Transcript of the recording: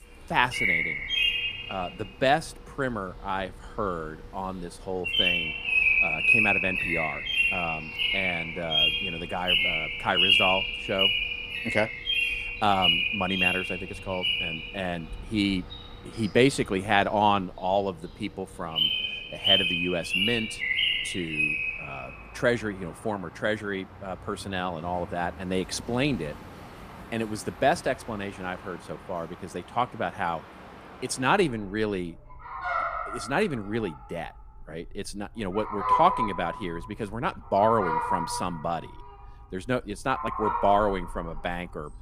fascinating uh, the best primer i've heard on this whole thing uh, came out of npr um, and uh, you know the guy, uh, Kai Rizdal show, okay. Um, Money Matters, I think it's called, and and he he basically had on all of the people from the head of the U.S. Mint to uh, Treasury, you know, former Treasury uh, personnel and all of that, and they explained it. And it was the best explanation I've heard so far because they talked about how it's not even really, it's not even really debt. Right. It's not you know, what we're talking about here is because we're not borrowing from somebody. There's no it's not like we're borrowing from a bank or